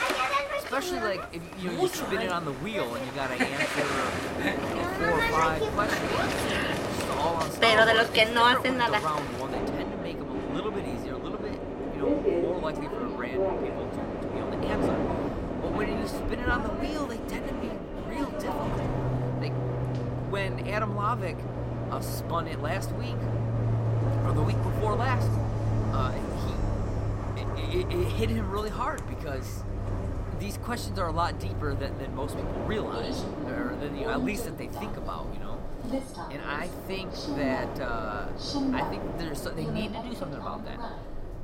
Especially like if you know you spin it on the wheel and you got to answer, you know, four or five questions just all on Star Wars. It's different when it's a round one. They tend to make them a little bit easier, a little bit you know more likely for the random people to to be able to answer. But when you spin it on the wheel, they tend to be real difficult. Like when Adam Lovick, uh spun it last week, or the week before last, uh, he it, it hit him really hard because these questions are a lot deeper that, than most people realize, or you know, at least that they think about. You know, and I think that uh I think there's they need to do something about that.